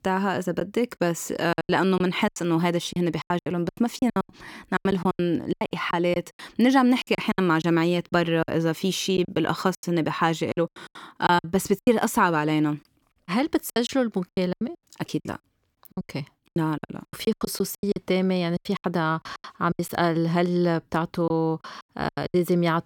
اذا بدك بس آه لانه بنحس انه هذا الشيء هن بحاجه الهم بس ما فينا نعملهم لاقي حالات، بنرجع بنحكي احيانا مع جمعيات برا اذا في شيء بالاخص هن بحاجه اله آه بس بتصير اصعب علينا هل بتسجلوا المكالمه؟ اكيد لا اوكي okay. لا لا لا وفي خصوصيه تامه يعني في حدا عم يسال هل بتعطوا آه لازم